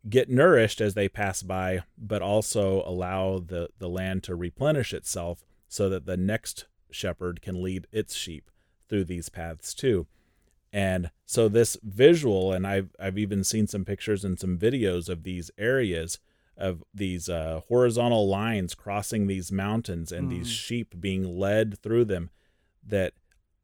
Get nourished as they pass by, but also allow the, the land to replenish itself, so that the next shepherd can lead its sheep through these paths too. And so this visual, and I've I've even seen some pictures and some videos of these areas of these uh, horizontal lines crossing these mountains and mm. these sheep being led through them, that